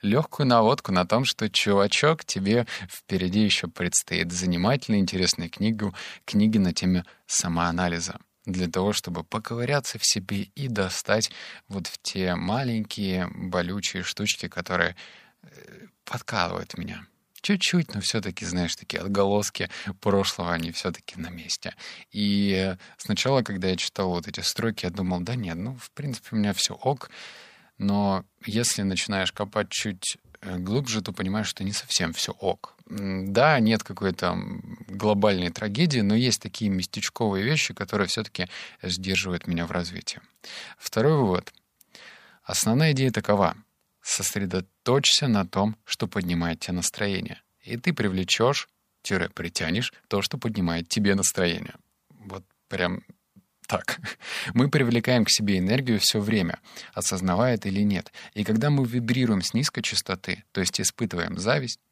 легкую наводку на том, что чувачок тебе впереди еще предстоит занимательную, интересную книгу, книги на теме самоанализа для того, чтобы поковыряться в себе и достать вот в те маленькие болючие штучки, которые подкалывает меня. Чуть-чуть, но все-таки, знаешь, такие отголоски прошлого, они все-таки на месте. И сначала, когда я читал вот эти строки, я думал, да нет, ну, в принципе, у меня все ок. Но если начинаешь копать чуть глубже, то понимаешь, что не совсем все ок. Да, нет какой-то глобальной трагедии, но есть такие местечковые вещи, которые все-таки сдерживают меня в развитии. Второй вывод. Основная идея такова — Сосредоточься на том, что поднимает тебе настроение. И ты привлечешь тире, притянешь то, что поднимает тебе настроение. Вот прям так. Мы привлекаем к себе энергию все время, осознавая это или нет. И когда мы вибрируем с низкой частоты, то есть испытываем